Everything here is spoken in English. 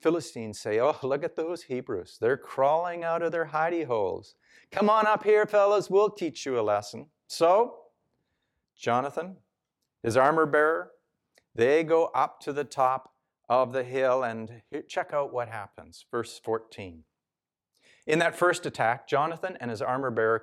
Philistines say, Oh, look at those Hebrews. They're crawling out of their hidey holes. Come on up here, fellas, we'll teach you a lesson. So, Jonathan, his armor bearer, they go up to the top of the hill and check out what happens. Verse 14. In that first attack, Jonathan and his armor bearer